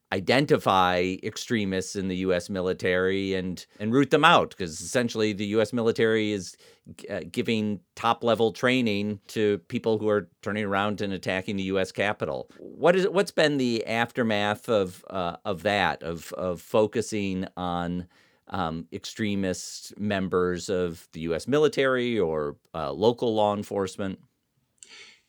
identify extremists in the U.S. military and and root them out, because essentially the U.S. military is g- giving top level training to people who are turning around and attacking the U.S. Capitol. What is it? whats what has been the aftermath of uh, of that, of of focusing on um, extremist members of the U.S. military or uh, local law enforcement?